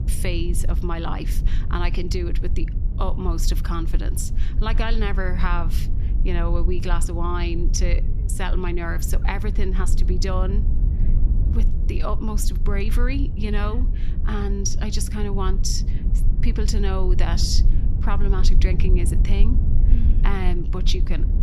phase of my life. And I can do it with the utmost of confidence. Like I'll never have, you know, a wee glass of wine to settle my nerves. So everything has to be done. With the utmost of bravery, you know, yeah. and I just kind of want people to know that problematic drinking is a thing, and mm. um, but you can